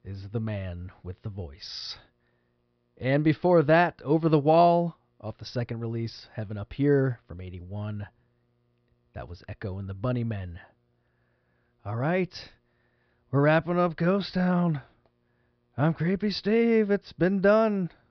is the man with the voice. And before that, Over the Wall, off the second release, Heaven Up Here from 81. That was Echo and the Bunny Men. All right. We're wrapping up Ghost Town. I'm Creepy Steve. It's been done.